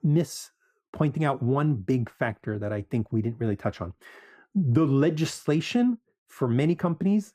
Miss pointing out one big factor that I think we didn't really touch on. The legislation for many companies